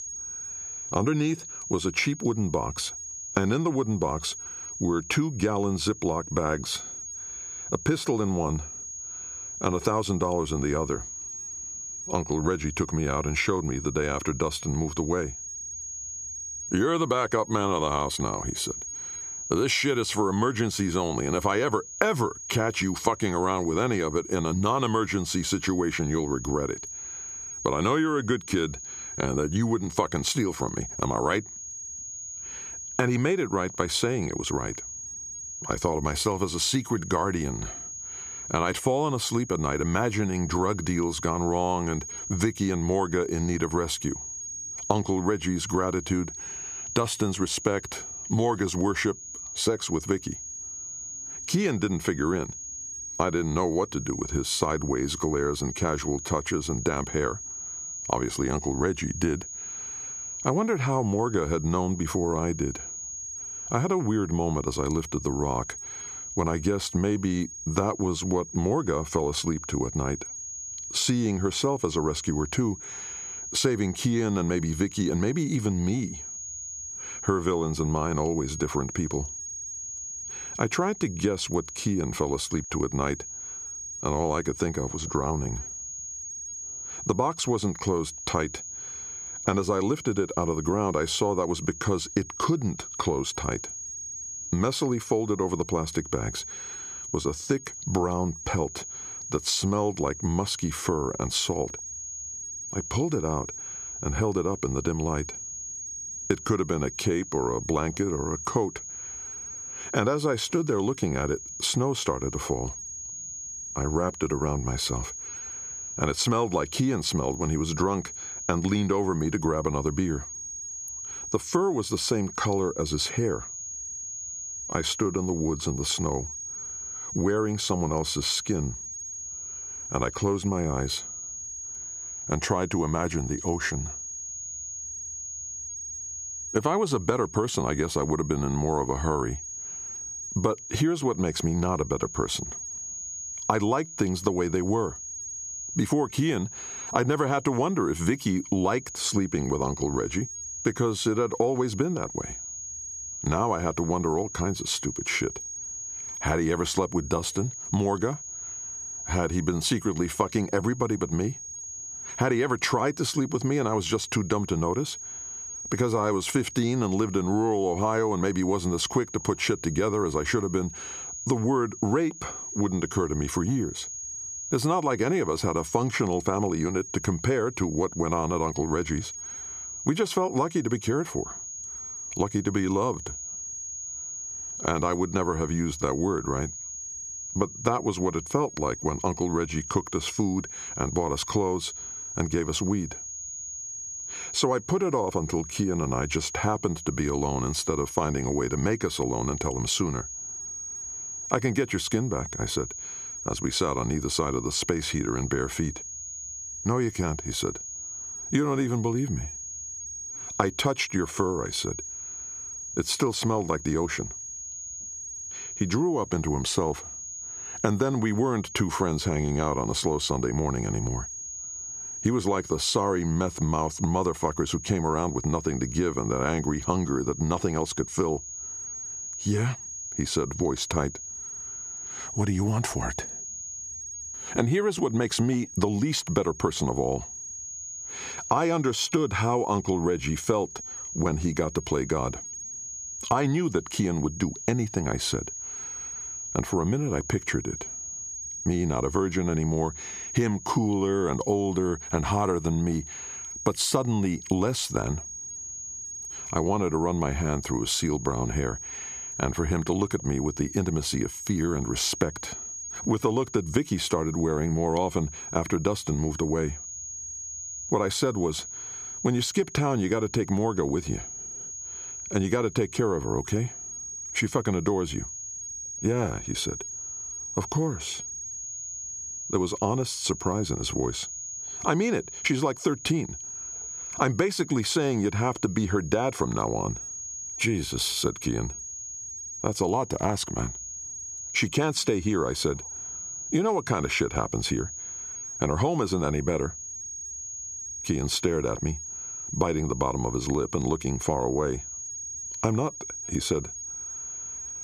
Underneath was a cheap wooden box, and in the wooden box were two gallon Ziploc bags, a pistol in one, and a thousand dollars in the other. Uncle Reggie took me out and showed me the day after Dustin moved away. You're the backup man of the house now, he said. This shit is for emergencies only, and if I ever, ever catch you fucking around with any of it in a non emergency situation, you'll regret it. But I know you're a good kid and that you wouldn't fucking steal from me, am I right? And he made it right by saying it was right. I thought of myself as a secret guardian, and I'd fallen asleep at night imagining drug deals gone wrong and Vicky and Morga in need of rescue, Uncle Reggie's gratitude, Dustin's respect, Morga's worship, sex with Vicky. Kian didn't figure in. I didn't know what to do with his sideways glares and casual touches and damp hair obviously uncle reggie did i wondered how morga had known before i did i had a weird moment as i lifted the rock when i guessed maybe that was what morga fell asleep to at night seeing herself as a rescuer too saving kian and maybe vicky and maybe even me her villains and mine always different people i tried to guess what kian fell asleep to at night and all i could think of was drowning the box wasn't closed tight, and as I lifted it out of the ground, I saw that was because it couldn't close tight. Messily folded over the plastic bags was a thick brown pelt that smelled like musky fur and salt. I pulled it out and held it up in the dim light. It could have been a cape or a blanket or a coat, and as I stood there looking at it, snow started to fall. I wrapped it around myself and it smelled like keen smelled when he was drunk and leaned over me to grab another beer the fur was the same color as his hair i stood in the woods in the snow wearing someone else's skin and i closed my eyes and tried to imagine the ocean if i was a better person i guess i would have been in more of a hurry but here's what makes me not a better person i liked things the way they were before Kian, I'd never had to wonder if Vicky liked sleeping with Uncle Reggie, because it had always been that way. Now I had to wonder all kinds of stupid shit. Had he ever slept with Dustin, Morga? Had he been secretly fucking everybody but me? Had he ever tried to sleep with me and I was just too dumb to notice? Because I was fifteen and lived in rural Ohio and maybe wasn't as quick to put shit together as I should have been, the word rape wouldn't occur to me for years. It's not like any of us had a functional family unit to compare to what went on at Uncle Reggie's. We just felt lucky to be cared for, lucky to be loved. And I would never have used that word, right? But that was what it felt like when Uncle Reggie cooked us food and bought us clothes and gave us weed. So I put it off until Kean and I just happened to be alone instead of finding a way to make us alone and tell him sooner. I can get your skin back, I said. As we sat on either side of the space heater in bare feet. No, you can't, he said. You don't even believe me. I touched your fur, I said. It still smelled like the ocean. He drew up into himself, and then we weren't two friends hanging out on a slow Sunday morning anymore. He was like the sorry meth mouthed motherfuckers who came around with nothing to give and that angry hunger that nothing else could fill. Yeah, he said, voice tight. What do you want for it? And here is what makes me the least better person of all. I understood how Uncle Reggie felt when he got to play God. I knew that Kean would do anything I said. And for a minute I pictured it. Me not a virgin anymore, him cooler and older and hotter than me, but suddenly less than. I wanted to run my hand through his seal-brown hair and for him to look at me with the intimacy of fear and respect. With the look that Vicky started wearing more often after Dustin moved away. What I said was, "When you skip town, you got to take Morga with you, and you got to take care of her." Okay, she fucking adores you. Yeah, he said, "Of course." There was honest surprise in his voice. "I mean it. She's like thirteen. I'm basically saying you'd have to be her dad from now on." Jesus said, "Kian, that's a lot to ask, man. She can't stay here." I said. You know what kind of shit happens here, and her home isn't any better. Kean stared at me, biting the bottom of his lip and looking far away. I'm not, he said.